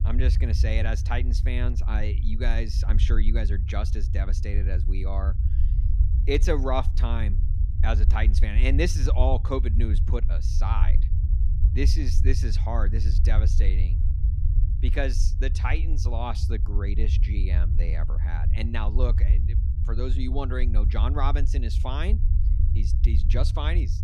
I'm just gonna say it as Titans fans. I you guys, I'm sure you guys are just as devastated as we are. It's a rough time as a Titans fan. And this is all COVID news put aside. This is this is hard. This is devastating. Because the Titans lost the greatest GM they ever had. And now look, and for those of you wondering, no, John Robinson is fine. He's he's just fine. He's